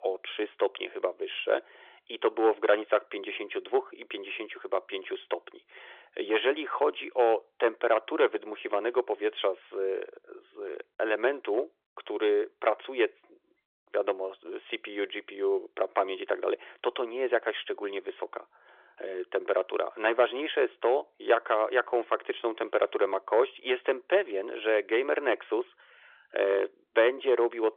o 3 stopnie chyba wyższe. I to było w granicach 52 i 55 stopni. Jeżeli chodzi o temperaturę wydmuchiwanego powietrza z, z elementu, który pracuje, wiadomo, CPU, GPU, pamięć i tak dalej, to to nie jest jakaś szczególnie wysoka temperatura. Najważniejsze jest to, jaka, jaką faktyczną temperaturę ma kość. Jestem pewien, że Gamer Nexus będzie robił